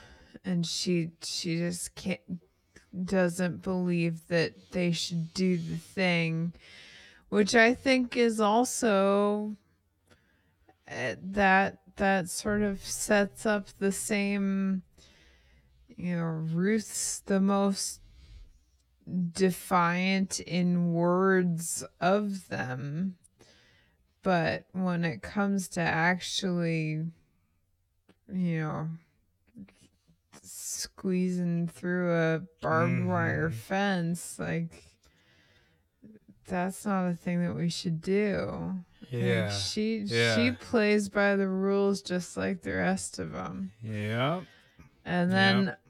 and she she just can't, doesn't believe that they should do the thing, which I think is also that that sort of sets up the same, you know, Ruth's the most defiant in words of them, but when it comes to actually, you know, squeezing through a barbed mm-hmm. wire fence, like that's not a thing that we should do. Yeah, like she yeah. she plays by the rules just like the rest of them. Yep. And then, yep.